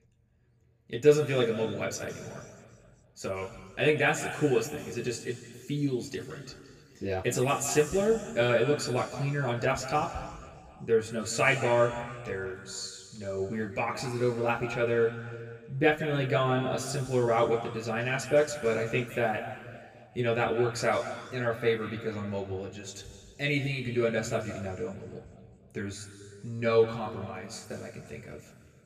it doesn't feel like a mobile website anymore so i think that's the coolest thing is it just it feels different yeah it's a lot simpler uh, it looks a lot cleaner on desktop there's no sidebar there's no weird boxes that overlap each other definitely gone a simpler route with the design aspects but i think that you know that works out in our favor because on mobile it just anything you can do on desktop you can now do on mobile there's no compromise that i can think of